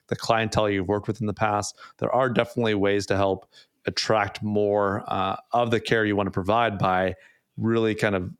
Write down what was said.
the clientele you've worked with in the past. There are definitely ways to help attract more uh, of the care you want to provide by really kind of,